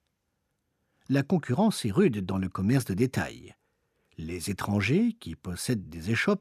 La concurrence est rude dans le commerce de détail. Les étrangers qui possèdent des